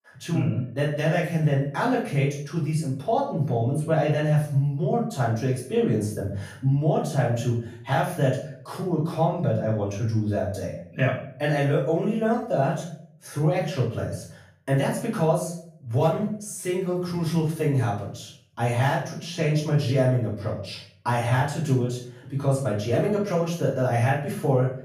to mm-hmm. that that i can then allocate to these important moments where i then have more time to experience them more time to have that Cool combat I want to do that day. Yeah, and I le- only learned that through actual plays, and that's because one single crucial thing happened. I had to change my GMing approach. I had to do it because my GMing approach that that I had before